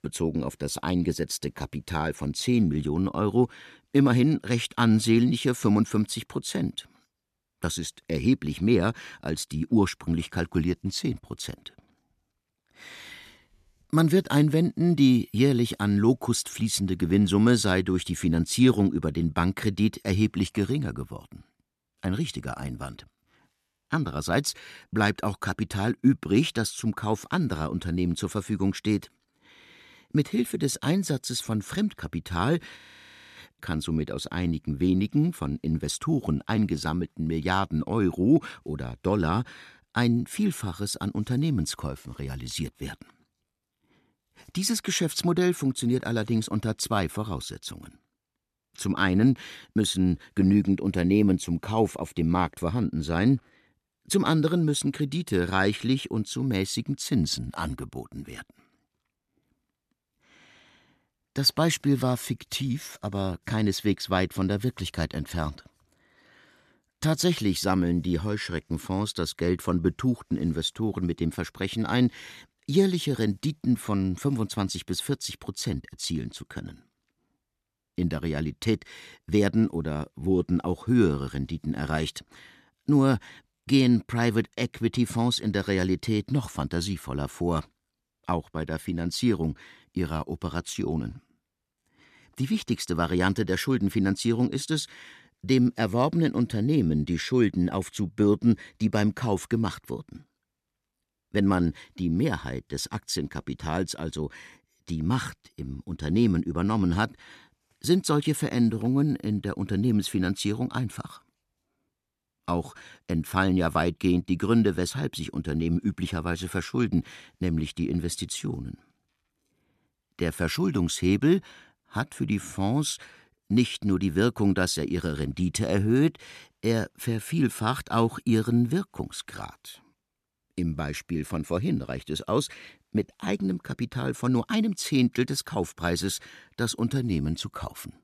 bezogen auf das eingesetzte Kapital von 10 Millionen Euro, immerhin recht ansehnliche 55 Prozent. Das ist erheblich mehr als die ursprünglich kalkulierten 10 Prozent. Man wird einwenden, die jährlich an Lokust fließende Gewinnsumme sei durch die Finanzierung über den Bankkredit erheblich geringer geworden. Ein richtiger Einwand. Andererseits bleibt auch Kapital übrig, das zum Kauf anderer Unternehmen zur Verfügung steht. Mit Hilfe des Einsatzes von Fremdkapital kann somit aus einigen wenigen von Investoren eingesammelten Milliarden Euro oder Dollar ein vielfaches an Unternehmenskäufen realisiert werden. Dieses Geschäftsmodell funktioniert allerdings unter zwei Voraussetzungen. Zum einen müssen genügend Unternehmen zum Kauf auf dem Markt vorhanden sein, zum anderen müssen Kredite reichlich und zu mäßigen Zinsen angeboten werden. Das Beispiel war fiktiv, aber keineswegs weit von der Wirklichkeit entfernt. Tatsächlich sammeln die Heuschreckenfonds das Geld von betuchten Investoren mit dem Versprechen ein, jährliche Renditen von 25 bis 40 Prozent erzielen zu können. In der Realität werden oder wurden auch höhere Renditen erreicht. Nur gehen Private Equity Fonds in der Realität noch fantasievoller vor. Auch bei der Finanzierung ihrer Operationen. Die wichtigste Variante der Schuldenfinanzierung ist es, dem erworbenen Unternehmen die Schulden aufzubürden, die beim Kauf gemacht wurden. Wenn man die Mehrheit des Aktienkapitals, also die Macht im Unternehmen übernommen hat, sind solche Veränderungen in der Unternehmensfinanzierung einfach. Auch entfallen ja weitgehend die Gründe, weshalb sich Unternehmen üblicherweise verschulden, nämlich die Investitionen. Der Verschuldungshebel hat für die Fonds nicht nur die Wirkung, dass er ihre Rendite erhöht, er vervielfacht auch ihren Wirkungsgrad. Im Beispiel von vorhin reicht es aus, mit eigenem Kapital von nur einem Zehntel des Kaufpreises das Unternehmen zu kaufen.